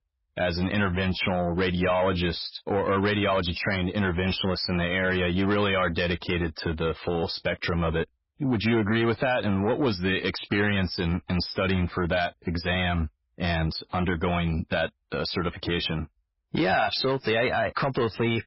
as an interventional radiologist or, or radiology trained interventionalist in the area, you really are dedicated to the full spectrum of it. Would you agree with that? And what was the experience in, in studying for that exam and undergoing that uh, certification? Yeah, absolutely. I, I completely